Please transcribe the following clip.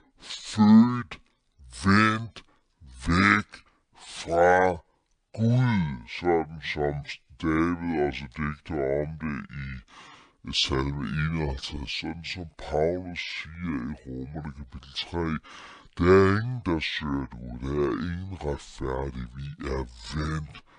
født, vendt væk fra Gud, sådan som David også digter om det i salme 51, sådan som Paulus siger i Romerne kapitel 3, der er ingen, der søger Gud, der er ingen retfærdig, vi er vendt